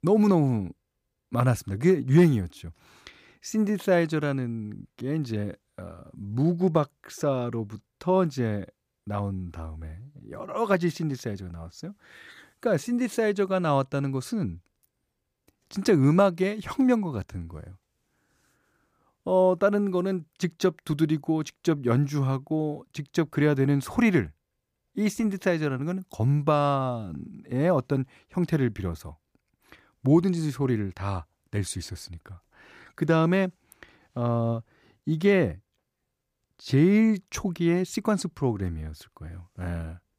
너무너무 많았습니다. 그게 유행이었죠. 신디사이저라는 게 이제 어, 무구 박사로부터 이제 나온 다음에 여러 가지 신디사이저가 나왔어요. 그러니까 신디사이저가 나왔다는 것은 진짜 음악의 혁명과 같은 거예요. 어 다른 거는 직접 두드리고 직접 연주하고 직접 그려야 되는 소리를 이신디타이저라는건건반의 어떤 형태를 빌어서 모든 종류의 소리를 다낼수 있었으니까 그다음에 어 이게 제일 초기의 시퀀스 프로그램이었을 거예요. 아,